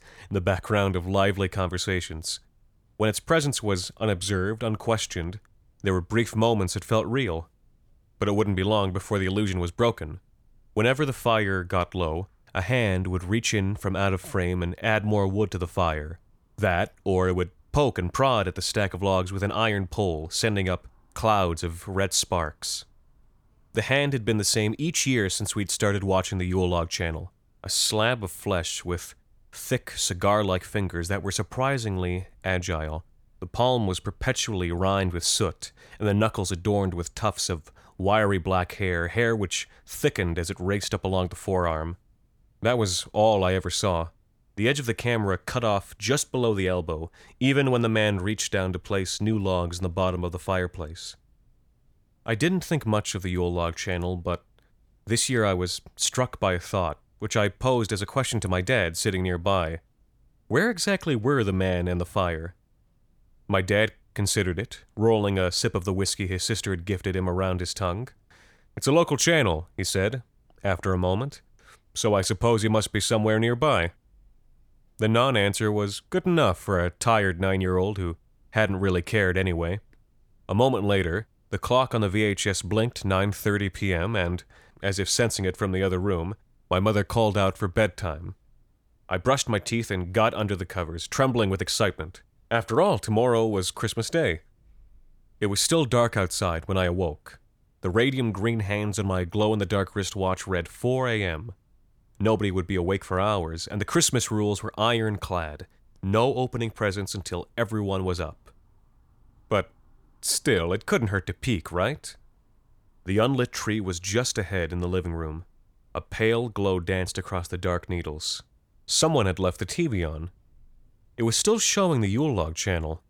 in the background of lively conversations. When its presence was unobserved, unquestioned, there were brief moments it felt real, but it wouldn't be long before the illusion was broken. Whenever the fire got low, a hand would reach in from out of frame and add more wood to the fire. That, or it would poke and prod at the stack of logs with an iron pole sending up clouds of red sparks the hand had been the same each year since we'd started watching the yule log channel a slab of flesh with thick cigar like fingers that were surprisingly agile the palm was perpetually rind with soot and the knuckles adorned with tufts of wiry black hair hair which thickened as it raced up along the forearm. that was all i ever saw. The edge of the camera cut off just below the elbow, even when the man reached down to place new logs in the bottom of the fireplace. I didn't think much of the Yule Log Channel, but this year I was struck by a thought, which I posed as a question to my dad sitting nearby. Where exactly were the man and the fire? My dad considered it, rolling a sip of the whiskey his sister had gifted him around his tongue. It's a local channel, he said, after a moment. So I suppose he must be somewhere nearby. The non-answer was good enough for a tired nine-year-old who hadn't really cared anyway. A moment later, the clock on the VHS blinked 9.30 p.m., and, as if sensing it from the other room, my mother called out for bedtime. I brushed my teeth and got under the covers, trembling with excitement. After all, tomorrow was Christmas Day. It was still dark outside when I awoke. The radium-green hands on my glow-in-the-dark wristwatch read 4 a.m. Nobody would be awake for hours, and the Christmas rules were ironclad. No opening presents until everyone was up. But still, it couldn't hurt to peek, right? The unlit tree was just ahead in the living room. A pale glow danced across the dark needles. Someone had left the TV on. It was still showing the Yule log channel.